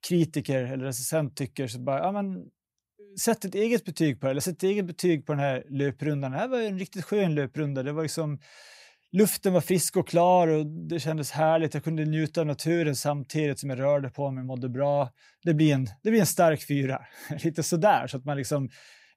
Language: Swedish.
kritiker eller recensent tycker, så bara, ja, men, sätt ett eget betyg på det. Eller sätt ett eget betyg på den här löprundan. Det här var ju en riktigt skön löprunda. det var liksom luften var frisk och klar och det kändes härligt. Jag kunde njuta av naturen samtidigt som jag rörde på mig och mådde bra. Det blir, en, det blir en stark fyra. Lite sådär, så att man liksom